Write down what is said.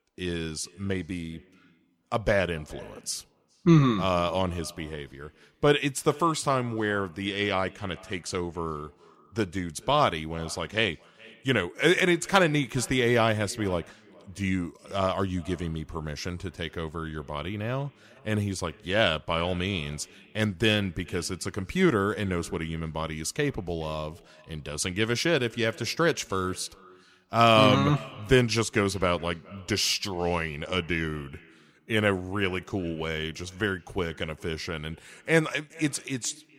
is maybe a bad influence mm-hmm. uh, on his behavior, but it's the first time where the AI kind of takes over the dude's body when it's like, Hey, you know, and, and it's kind of neat because the AI has to be like, do you, uh, are you giving me permission to take over your body now? And he's like, yeah, by all means. And then because it's a computer and knows what a human body is capable of and doesn't give a shit. If you have to stretch first, um, mm. then just goes about like destroying a dude in a really cool way just very quick and efficient and and it's it's